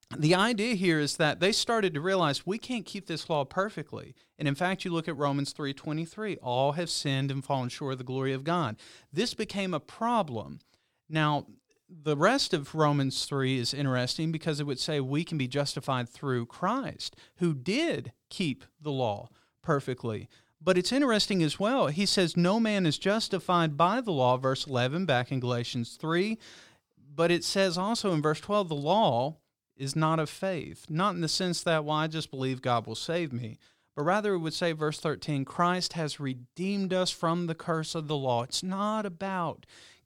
the idea here is that they started to realize we can't keep this law perfectly. And in fact, you look at Romans 3:23, all have sinned and fallen short of the glory of God. This became a problem. Now, the rest of Romans 3 is interesting because it would say we can be justified through Christ, who did keep the law perfectly. But it's interesting as well. He says no man is justified by the law verse 11 back in Galatians 3. But it says also in verse 12, the law is not of faith. Not in the sense that, well, I just believe God will save me. But rather, it would say, verse 13, Christ has redeemed us from the curse of the law. It's not about